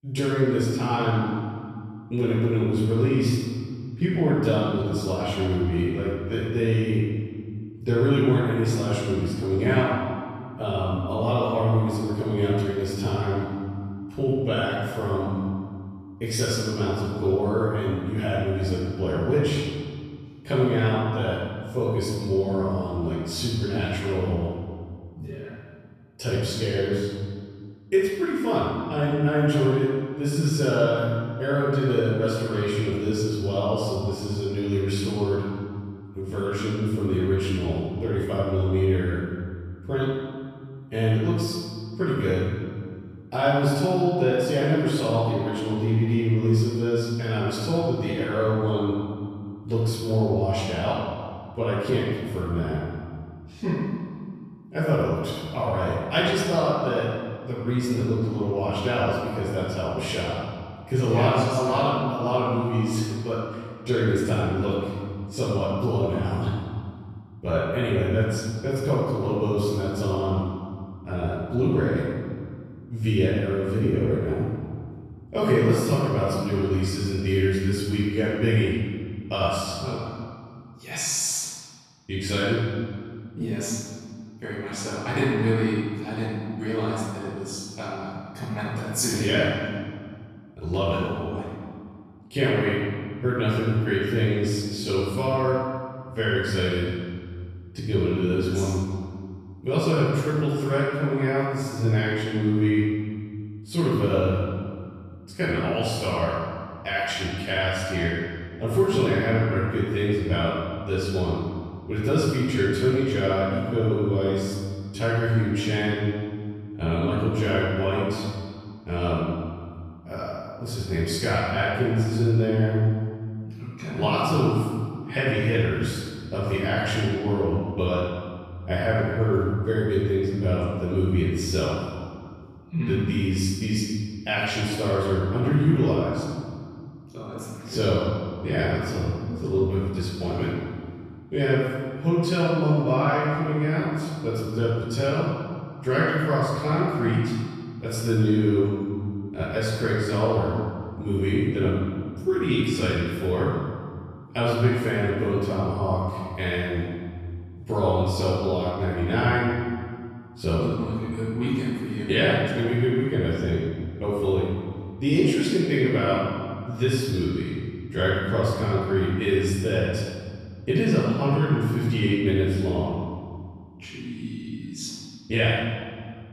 during this time when it when it was released, people were done with the slasher movie. Like they, they there really weren't any slasher movies coming out. Um, a lot of the horror movies that were coming out during this time pulled back from excessive amounts of gore and you had movies like the blair witch coming out that focused more on like supernatural yeah type scares it's pretty fun I, I enjoyed it this is uh arrow did a restoration of this as well so this is a newly restored version from the original 35 millimeter print and it looks pretty good I was told that see, I never saw the original D V D release of this, and I was told that the arrow one looks more washed out, but I can't confirm that. Hmm. I thought it looked all right. I just thought that the reason it looked a little washed out was because that's how it was shot. Because a yeah, lot of a cool. lot of a lot of movies during this time look somewhat blown out. But anyway, that's that's called Colobos, and that's on uh Blu ray. Via Aero video right now, okay, let's talk about some new releases in theaters this week. We got a biggie us uh, um, yes, you excited? Yes, very much so i didn't really I didn't realize that it was uh coming out that soon. yeah, I love it, oh boy can't wait. heard nothing but great things so far. Very excited to go into this yes. one. We also have Triple Threat coming out. This is an action movie. Sort of a. It's got an all star action cast here. Unfortunately, I haven't read good things about this one, but it does feature Tony Ja, Iko Uwais, Tiger Hugh Chen, uh, Michael Jai White, um, uh, what's his name? Scott Adkins is in there. Okay. Lots of heavy hitters of the action world, but. I haven't heard very good things about the movie itself. Mm. That these these action stars are underutilized. Oh, that's not good. So yeah, that's a that's a little bit of a disappointment. We have Hotel Mumbai coming out. That's with Dev Patel. Dragged Across Concrete. That's the new uh, S. Craig Zoller movie that I'm pretty excited for. I was a big fan of Bone Tomahawk and Brawl and Cell Block 99. So, looking like a good weekend for you. Yeah, it's going to be a good weekend, I think. Hopefully. The interesting thing about this movie, Dragged Across Concrete, is that it is 158 minutes long. Jeez. Yeah,